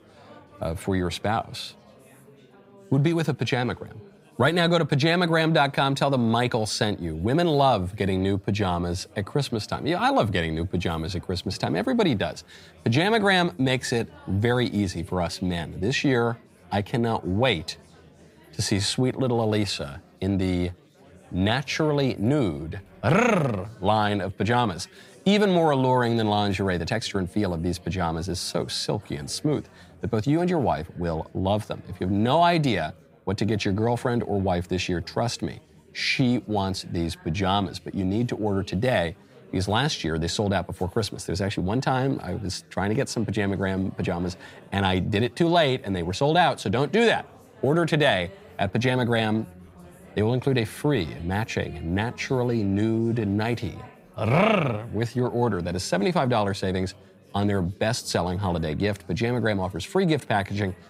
uh, for your spouse would be with a pajama. Right now go to pajamagram.com, tell them Michael sent you. Women love getting new pajamas at Christmas time. Yeah, I love getting new pajamas at Christmas time. Everybody does. Pajamagram makes it very easy for us men. This year I cannot wait to see sweet little Elisa in the naturally nude rrr, line of pajamas. Even more alluring than lingerie, the texture and feel of these pajamas is so silky and smooth that both you and your wife will love them. If you have no idea what to get your girlfriend or wife this year, trust me, she wants these pajamas. But you need to order today because last year they sold out before Christmas. There was actually one time I was trying to get some Pajamagram pajamas, and I did it too late, and they were sold out. So don't do that. Order today at Pajamagram. They will include a free matching naturally nude nighty with your order. That is $75 savings on their best-selling holiday gift. Pajamagram offers free gift packaging,